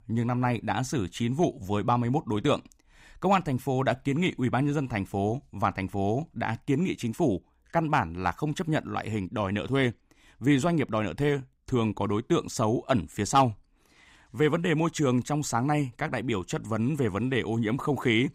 nhưng năm nay đã xử 9 vụ với 31 đối tượng. Công an thành phố đã kiến nghị Ủy ban nhân dân thành phố và thành phố đã kiến nghị chính phủ căn bản là không chấp nhận loại hình đòi nợ thuê vì doanh nghiệp đòi nợ thuê thường có đối tượng xấu ẩn phía sau. Về vấn đề môi trường trong sáng nay, các đại biểu chất vấn về vấn đề ô nhiễm không khí,